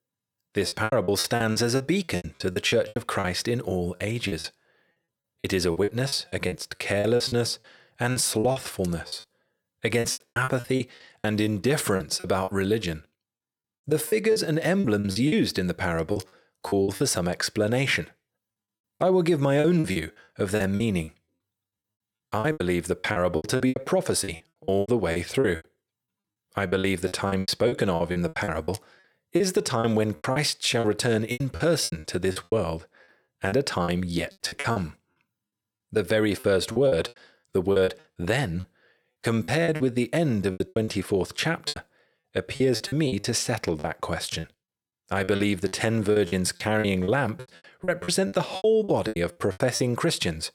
This parable stands as a beacon to the church of Christ in all ages. It is a witness against carelessness and slothfulness, against apathy and indifference about religion. The figures and emblems used in the parable call for some explanation. I will give my own view of their meaning. I believe the parable to be a prophecy all the way through. I believe the time spoken of in the parable is the time when Christ shall return in person to this world, and a time yet to come. The very first word, the word then, compared with the end of the 24th chapter, appears to me to settle that question. I believe the ten virgins carrying lamps represent the whole body of professing Christians,